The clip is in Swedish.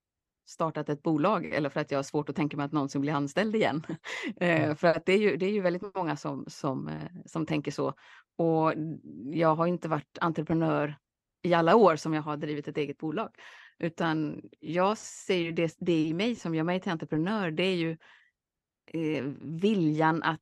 startat ett bolag eller för att jag har svårt att tänka mig att någonsin bli anställd igen. Mm. för att det är ju, det är ju väldigt många som, som, som tänker så. Och jag har inte varit entreprenör i alla år som jag har drivit ett eget bolag. Utan jag ser ju det i mig som gör mig till entreprenör, det är ju eh, viljan